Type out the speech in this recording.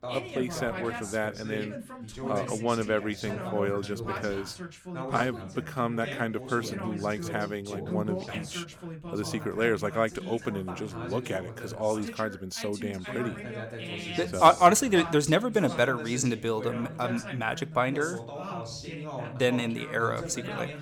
a playset worth of that and then uh, a one of everything foil just because i have become that kind of person who likes having like one of each of the secret layers like i like to open it and just look at it because all these cards have been so damn pretty but, so. honestly there's never been a better reason to build a magic binder than in the era of secret layer.